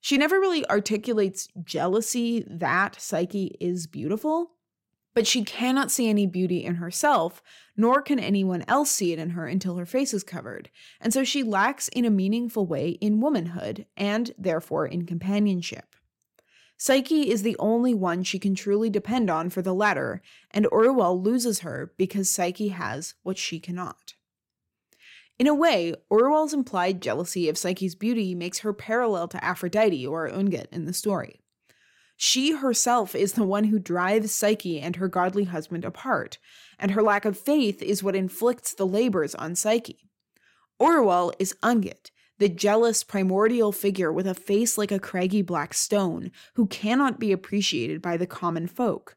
She never really articulates jealousy that Psyche is beautiful. But she cannot see any beauty in herself, nor can anyone else see it in her until her face is covered, and so she lacks in a meaningful way in womanhood, and therefore in companionship. Psyche is the only one she can truly depend on for the latter, and Orwell loses her because Psyche has what she cannot. In a way, Orwell's implied jealousy of Psyche's beauty makes her parallel to Aphrodite or Unget in the story. She herself is the one who drives Psyche and her godly husband apart, and her lack of faith is what inflicts the labors on Psyche. Orwell is Unget, the jealous, primordial figure with a face like a craggy black stone, who cannot be appreciated by the common folk.